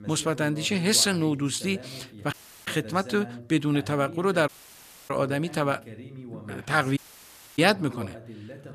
مثبت اندیشی حس نودوستی و خدمت بدون توقع رو در آدمی توق... تقویت میکنه